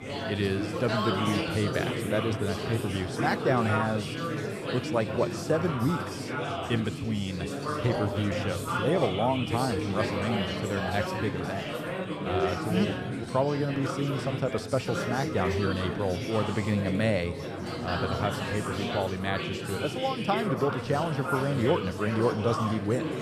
It is WWE Payback. So that is the next pay per view. SmackDown has, looks like, what, seven weeks in between pay per view shows. So they have a long time from WrestleMania to their next big event. Uh, so mm-hmm. we'll, we're probably going to be seeing some type of special SmackDown here in April or the beginning of May uh, that'll have some pay per view quality matches to it. That's a long time to build a challenger for Randy Orton if Randy Orton does indeed win.